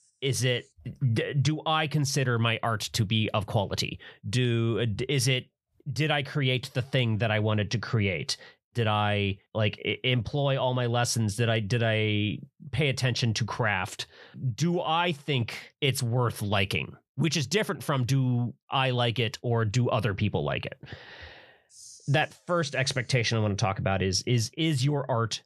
is it? do i consider my art to be of quality do is it did i create the thing that i wanted to create did i like employ all my lessons did i did i pay attention to craft do i think it's worth liking which is different from do i like it or do other people like it that first expectation i want to talk about is is is your art